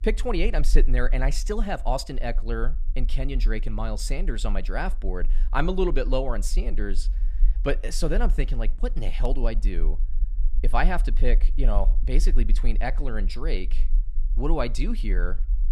pick 28, I'm sitting there and I still have Austin Eckler and Kenyon Drake and Miles Sanders on my draft board. I'm a little bit lower on Sanders. But so then I'm thinking, like, what in the hell do I do? If I have to pick, you know, basically between Eckler and Drake, what do I do here?